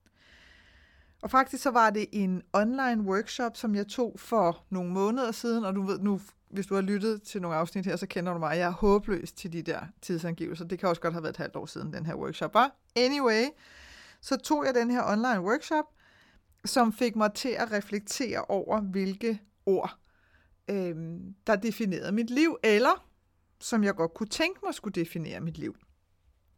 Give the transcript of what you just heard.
Og faktisk så var det en online workshop, som jeg tog for nogle måneder siden, og du ved, nu, hvis du har lyttet til nogle afsnit her, så kender du mig, jeg er håbløs til de der tidsangivelser. Det kan også godt have været et halvt år siden, den her workshop But Anyway, så tog jeg den her online workshop, som fik mig til at reflektere over, hvilke ord, øh, der definerede mit liv, eller som jeg godt kunne tænke mig skulle definere mit liv.